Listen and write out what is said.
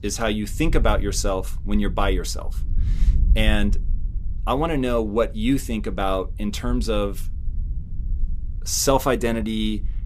is how you think about yourself when you're by yourself. And I want to know what you think about in terms of self identity,